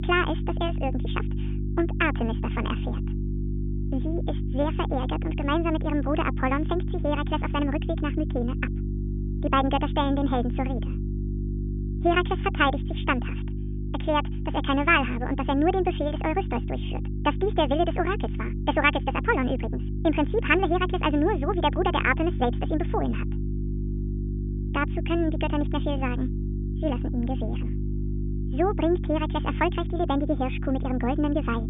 Klar ist, dass er es irgendwie schafft, und Artemis davon erfährt. Sie ist sehr verärgert, und gemeinsam mit ihrem Bruder Apollon fängt sie Herakles auf seinem Rückweg nach Mykene ab. Die beiden Götter stellen den Helden zur Rede. Herakles verteidigt sich standhaft, erklärt, dass er keine Wahl habe und dass er nur den Befehl des Eurystheus durchführt, dass dies der Wille des Orakels war, des Orakels des Apollon übrigens. Im Prinzip handle Herakles also nur so, wie der Bruder der Artemis selbst es ihm befohlen hat. Dazu können die Götter nicht mehr viel sagen, sie lassen ihn gewähren. So bringt Herakles erfolgreich die lebendige Hirschkuh mit ihrem goldenen Geweih,